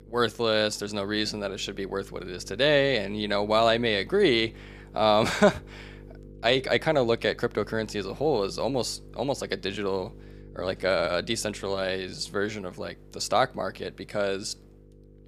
worthless. There's no reason that it should be worth what it is today. And you know, while I may agree. Um, i, I kind of look at cryptocurrency as a whole as almost, almost like a digital or like a decentralized version of like the stock market because